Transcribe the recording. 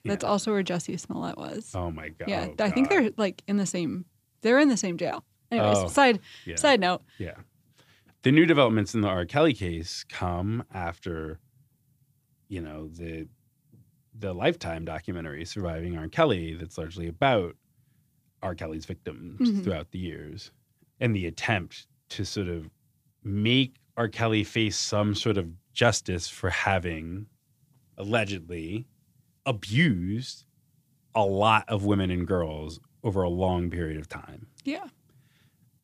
that's also where jesse Smollett was. oh my god. yeah, oh god. i think they're like in the same. they're in the same jail. anyways, oh, side, yeah. side note. yeah. The new developments in the R Kelly case come after you know the the lifetime documentary surviving R Kelly that's largely about R. Kelly's victims mm-hmm. throughout the years and the attempt to sort of make R Kelly face some sort of justice for having allegedly abused a lot of women and girls over a long period of time yeah.